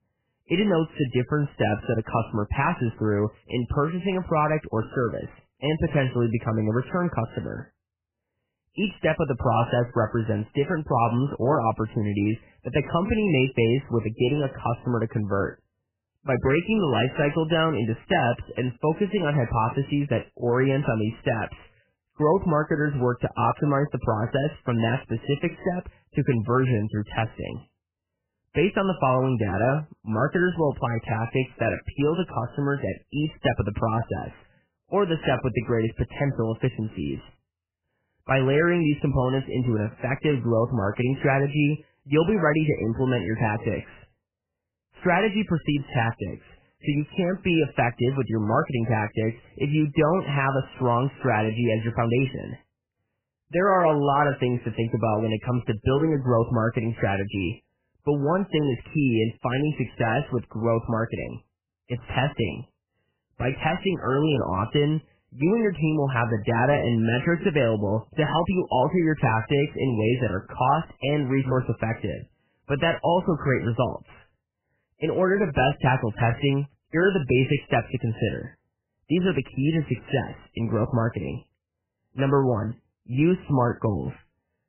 It denotes the different steps that a customer passes through in purchasing a product or service and potentially becoming a return customer. Each step of the process represents different problems or opportunities that the company may face with getting a customer to convert. By breaking the life cycle down into steps and focusing on hypotheses that orient on these steps, growth marketers work to optimize the process from that specific step to conversion through testing. Based on the following data, marketers will apply tactics that appeal to customers at each step of the process, or the step with the greatest potential efficiencies. By layering these components into an effective growth marketing strategy, you'll be ready to implement your tactics. Strategy precedes tactics, so you can't be effective with your marketing tactics if you don't have a strong strategy as your foundation. There are a lot of things to think about when it comes to building a growth marketing strategy. But one thing is key in finding success with growth marketing it's testing. By testing early and often, you and your team will have the data and metrics available to help you alter your tactics in ways that are cost and resource effective, but that also create results. In order to best tackle testing, here are the basic steps to consider. These are the key to success in growth marketing. Number one, use smart goals